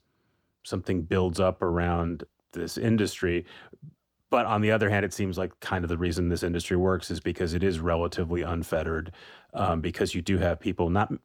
something builds up around this industry. But on the other hand, it seems like kind of the reason this industry works is because it is relatively unfettered um, because you do have people not